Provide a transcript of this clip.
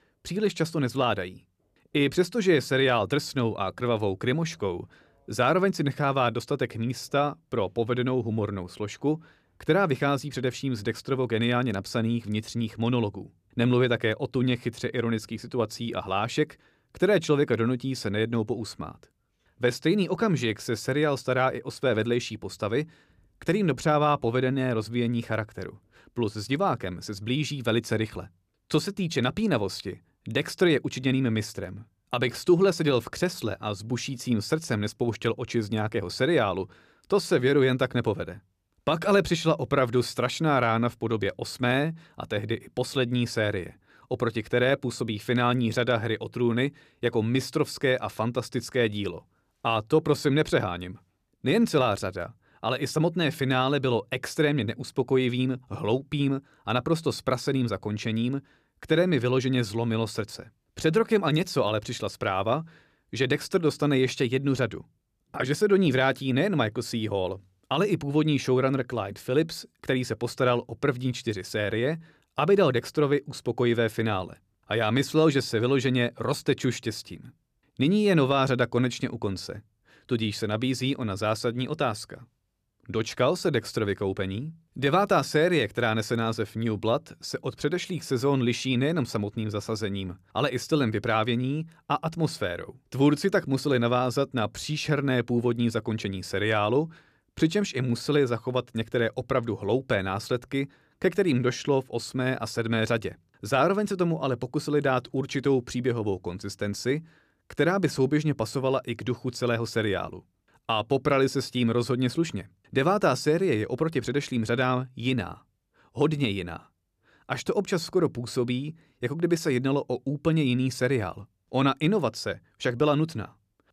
příliš často nezvládají. I přestože je seriál drsnou a krvavou krymoškou, zároveň si nechává dostatek místa pro povedenou humornou složku, která vychází především z dextrovo geniálně napsaných vnitřních monologů. Nemluvě také o tuně chytře ironických situací a hlášek, které člověka donutí se nejednou pousmát. Ve stejný okamžik se seriál stará i o své vedlejší postavy, kterým dopřává povedené rozvíjení charakteru plus s divákem se zblíží velice rychle. Co se týče napínavosti, Dexter je učiněným mistrem. Abych z seděl v křesle a s bušícím srdcem nespouštěl oči z nějakého seriálu, to se věru jen tak nepovede. Pak ale přišla opravdu strašná rána v podobě osmé a tehdy i poslední série, oproti které působí finální řada hry o trůny jako mistrovské a fantastické dílo. A to prosím nepřeháním. Nejen celá řada, ale i samotné finále bylo extrémně neuspokojivým, hloupým a naprosto spraseným zakončením, které mi vyloženě zlomilo srdce. Před rokem a něco ale přišla zpráva, že Dexter dostane ještě jednu řadu. A že se do ní vrátí nejen Michael C. Hall, ale i původní showrunner Clyde Phillips, který se postaral o první čtyři série, aby dal Dexterovi uspokojivé finále. A já myslel, že se vyloženě rozteču štěstím. Nyní je nová řada konečně u konce. Tudíž se nabízí ona zásadní otázka. Dočkal se Dexter vykoupení? Devátá série, která nese název New Blood, se od předešlých sezon liší nejenom samotným zasazením, ale i stylem vyprávění a atmosférou. Tvůrci tak museli navázat na příšerné původní zakončení seriálu, přičemž i museli zachovat některé opravdu hloupé následky, ke kterým došlo v 8. a sedmé řadě. Zároveň se tomu ale pokusili dát určitou příběhovou konzistenci, která by souběžně pasovala i k duchu celého seriálu. A poprali se s tím rozhodně slušně. Devátá série je oproti předešlým řadám jiná. Hodně jiná. Až to občas skoro působí, jako kdyby se jednalo o úplně jiný seriál. Ona inovace však byla nutná.